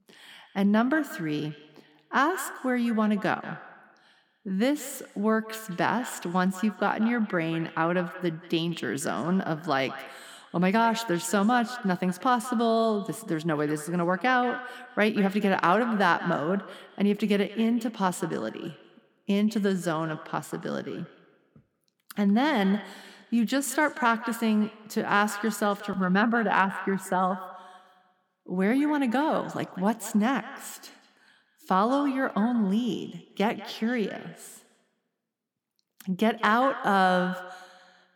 And number three, ask where you want to go. This works best once you've gotten your brain out of the danger zone of, like, oh my gosh, there's so much, nothing's possible, this, there's no way this is going to work out, right? You have to get it out of that mode and you have to get it into possibility, into the zone of possibility. And then you just start practicing to ask yourself, to remember to ask yourself, where you want to go, like, what's next? Follow your own lead. Get curious. Get out of